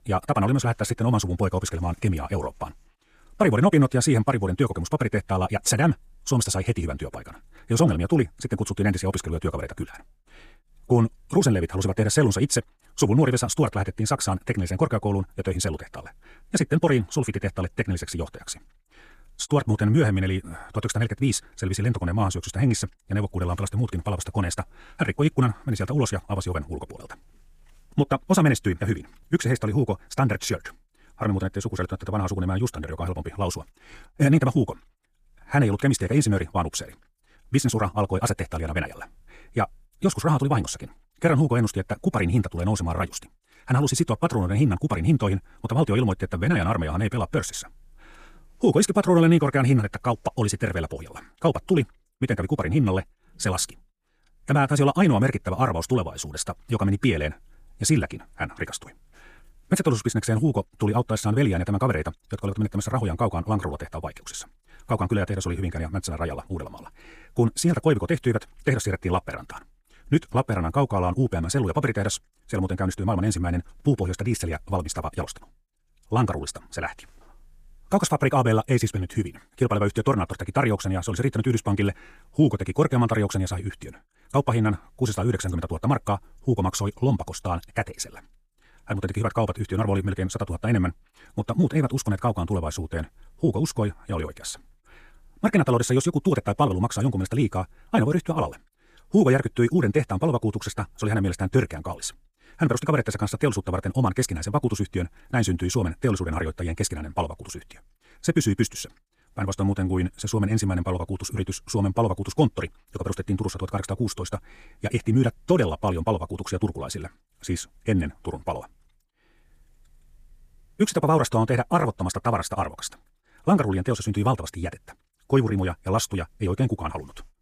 ja tapana oli myös lähettää sitten oman suvun poika opiskelemaan kemiaa Eurooppaan. Pari vuoden opinnot ja siihen pari vuoden työkokemus paperitehtaalla ja Sadam Suomesta sai heti hyvän työpaikan. Ja jos ongelmia tuli, sitten kutsuttiin entisiä opiskeluja ja työkavereita kylään. Kun Rusenlevit halusivat tehdä sellunsa itse, suvun nuori Vesa Stuart lähetettiin Saksaan teknilliseen korkeakouluun ja töihin sellutehtaalle. Ja sitten Poriin sulfititehtaalle teknilliseksi johtajaksi. Stuart muuten myöhemmin, eli 1945, selvisi lentokoneen maahansyöksystä hengissä ja neuvokkuudellaan pelasti muutkin palavasta koneesta. Hän rikkoi ikkunan, meni sieltä ulos ja avasi oven ulkopuolelta. Mutta osa menestyi, ja hyvin. Yksi heistä oli Hugo Standard-Shirt. Harmi muuten, ettei sukusellettynä tätä vanhaa sukunimää Justander, joka on helpompi lausua. E, niin tämä Hugo. Hän ei ollut kemisti eikä insinööri, vaan upseeri bisnesura alkoi asetehtailijana Venäjällä. Ja joskus rahaa tuli vahingossakin. Kerran Huuko ennusti, että kuparin hinta tulee nousemaan rajusti. Hän halusi sitoa patruunoiden hinnan kuparin hintoihin, mutta valtio ilmoitti, että Venäjän armeijahan ei pelaa pörssissä. Huuko iski patruunolle niin korkean hinnan, että kauppa olisi terveellä pohjalla. Kaupat tuli, miten kävi kuparin hinnalle, se laski. Tämä taisi olla ainoa merkittävä arvaus tulevaisuudesta, joka meni pieleen. Ja silläkin hän rikastui. Metsätulousbisnekseen Huuko tuli auttaessaan veljään ja tämän kavereita, jotka olivat menettämässä rahojaan kaukaan Langrulla tehtaan vaikeuksissa. Kaukaan kylä ja tehdas oli hyvinkään ja metsän rajalla uudella maalla. Kun sieltä koiviko tehtyivät, tehdas siirrettiin Lapperantaan. Nyt Lapperanan kaukaalla on UPM-sellu ja paperitehdas. Siellä muuten käynnistyy maailman ensimmäinen puupohjoista diisseliä valmistava jalostamo. Lankarullista se lähti. Kaukasfabrik ABlla ei siis mennyt hyvin. Kilpaileva yhtiö Tornator teki tarjouksen ja se olisi riittänyt Yhdyspankille. Huuko teki korkeamman tarjouksen ja sai yhtiön. Kauppahinnan 690 000 markkaa Huuko maksoi lompakostaan käteisellä. Hän muuten teki hyvät kaupat, yhtiön arvo oli melkein 100 000 enemmän, mutta muut eivät uskoneet kaukaan tulevaisuuteen. Huuko uskoi ja oli oikeassa. Markkinataloudessa, jos joku tuote tai palvelu maksaa jonkun mielestä liikaa, aina voi ryhtyä alalle. Huuko järkyttyi uuden tehtaan palovakuutuksesta, se oli hänen mielestään törkeän kallis. Hän perusti kavereittensa kanssa teollisuutta varten oman keskinäisen vakuutusyhtiön – näin syntyi Suomen teollisuuden harjoittajien keskenäinen palovakuutusyhtiö. Se pysyi pystyssä. Päinvastoin muuten kuin se Suomen ensimmäinen palovakuutusyritys Suomen palovakuutuskonttori, joka perustettiin Turussa 1816 ja ehti myydä todella paljon palovakuutuksia turkulaisille, siis ennen Turun paloa. Yksi tapa vaurastoa on tehdä arvottomasta tavarasta arvokasta. Lankarullien teossa syntyi valtavasti jätettä. Koivurimoja ja lastuja ei oikein kukaan halunnut.